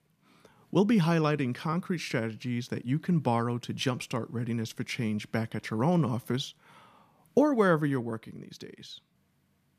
We'll be highlighting concrete strategies that you can borrow to jumpstart readiness for change back at your own office or wherever you're working these days.